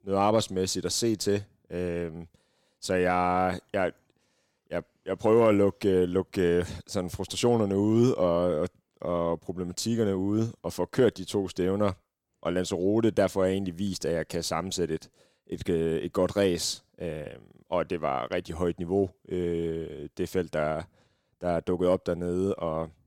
noget arbejdsmæssigt at se til. Øh, så jeg... jeg jeg prøver at lukke luk, frustrationerne ud og problematikkerne ud og, og, og få kørt de to stævner. Og Lanzarote, derfor har jeg egentlig vist, at jeg kan sammensætte et, et, et godt res. Øh, og det var rigtig højt niveau, øh, det felt, der, der er dukket op dernede. Og